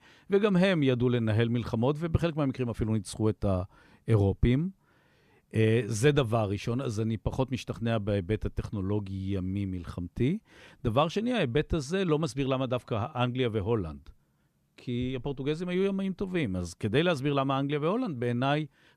וגם הם ידעו לנהל מלחמות, ובחלק מהמקרים אפילו ניצחו את האירופים. זה דבר ראשון, אז אני פחות משתכנע בהיבט הטכנולוגי-ימי מלחמתי. דבר שני, ההיבט הזה לא מסביר למה דווקא האנגליה והולנד. כי הפורטוגזים היו ימאים טובים. אז כדי להסביר למה אנגליה והולנד, בעיניי